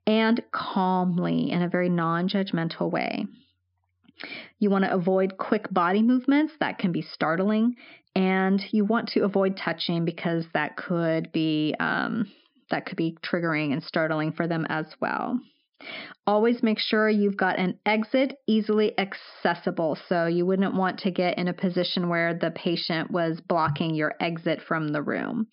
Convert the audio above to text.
and calmly in a very non-judgmental way you want to avoid quick body movements that can be startling and you want to avoid touching because that could be um, that could be triggering and startling for them as well Always make sure you've got an exit easily accessible. So you wouldn't want to get in a position where the patient was blocking your exit from the room.